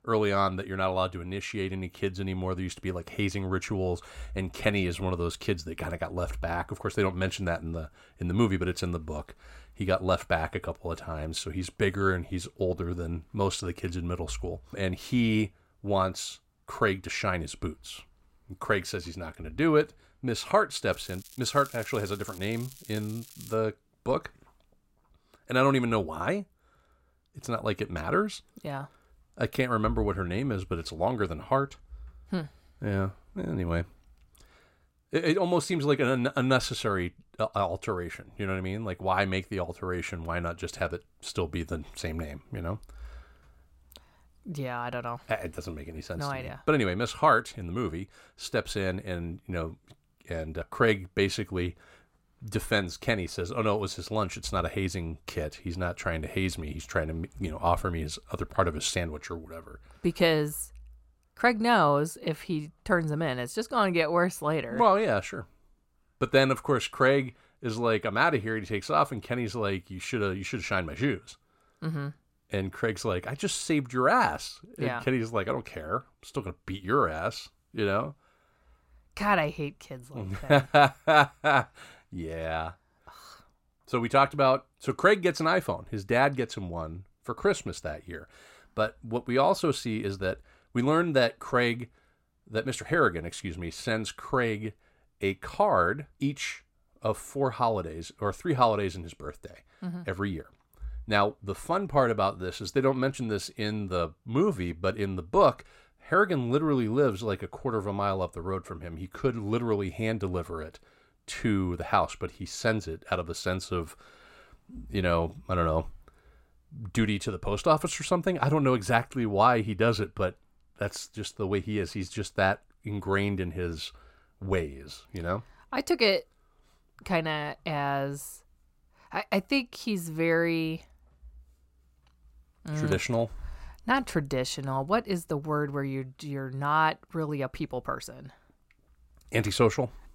early on that you're not allowed to initiate any kids anymore there used to be like hazing rituals and kenny is one of those kids that kind of got left back of course they don't mention that in the in the movie but it's in the book he got left back a couple of times so he's bigger and he's older than most of the kids in middle school and he wants craig to shine his boots and craig says he's not going to do it miss hart steps in miss hart actually has a different name in the book and i don't even know why it's not like it matters yeah I can't remember what her name is, but it's longer than Hart. Hmm. Yeah. Anyway, it, it almost seems like an, an unnecessary alteration. You know what I mean? Like, why make the alteration? Why not just have it still be the same name? You know? Yeah, I don't know. It doesn't make any sense. No to idea. Me. But anyway, Miss Hart in the movie steps in, and, you know, and uh, Craig basically defends kenny says oh no it was his lunch it's not a hazing kit he's not trying to haze me he's trying to you know offer me his other part of his sandwich or whatever because craig knows if he turns him in it's just going to get worse later well yeah sure but then of course craig is like i'm out of here he takes off and kenny's like you should have you should have shined my shoes mm-hmm. and craig's like i just saved your ass yeah. and kenny's like i don't care i'm still going to beat your ass you know god i hate kids like that. Yeah. Ugh. So we talked about. So Craig gets an iPhone. His dad gets him one for Christmas that year. But what we also see is that we learned that Craig, that Mr. Harrigan, excuse me, sends Craig a card each of four holidays or three holidays in his birthday mm-hmm. every year. Now, the fun part about this is they don't mention this in the movie, but in the book, Harrigan literally lives like a quarter of a mile up the road from him. He could literally hand deliver it. To the house, but he sends it out of a sense of, you know, I don't know, duty to the post office or something. I don't know exactly why he does it, but that's just the way he is. He's just that ingrained in his ways, you know. I took it kind of as, I, I think he's very traditional. Mm, not traditional. What is the word where you you're not really a people person? Antisocial.